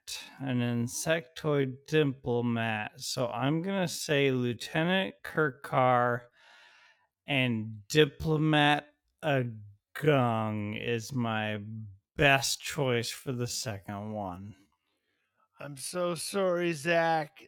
an insectoid diplomat. So I'm going to say Lieutenant Kirkar and diplomat Agung is my best choice for the second one. I'm so sorry, Zach.